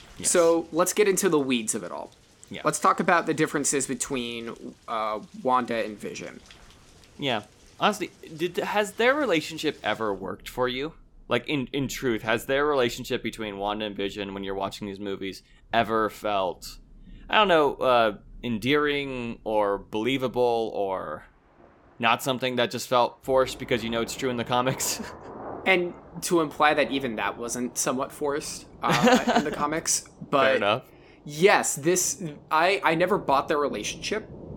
So let's get into the weeds of it all. Yeah. Let's talk about the differences between uh, Wanda and Vision. Yeah. Honestly, did, has their relationship ever worked for you? Like in in truth, has their relationship between Wanda and Vision when you're watching these movies ever felt, I don't know, uh, endearing or believable or not something that just felt forced because you know it's true in the comics. And to imply that even that wasn't somewhat forced uh, in the comics, but Fair enough. yes, this I I never bought their relationship.